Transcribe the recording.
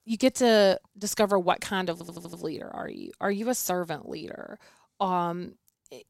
you get to discover what kind of leader are you. Are you a servant leader, um,